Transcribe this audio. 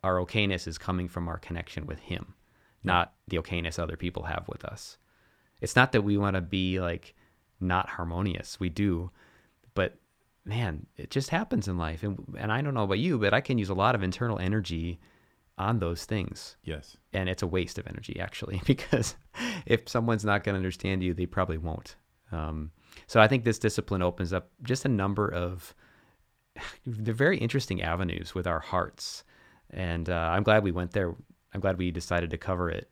our okayness is coming from our connection with him not. Yeah the okayness other people have with us. It's not that we want to be like not harmonious. We do, but man, it just happens in life. And, and I don't know about you, but I can use a lot of internal energy on those things. Yes. And it's a waste of energy actually, because if someone's not going to understand you, they probably won't. Um, so I think this discipline opens up just a number of, they're very interesting avenues with our hearts. And uh, I'm glad we went there. I'm glad we decided to cover it.